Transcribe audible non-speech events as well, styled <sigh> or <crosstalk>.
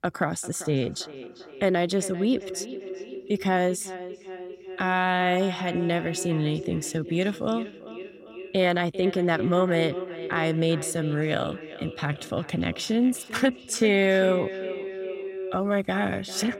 across the stage and i just wept because i had never seen anything so beautiful and I think in that moment, I made some real impactful connections <laughs> to, oh my gosh,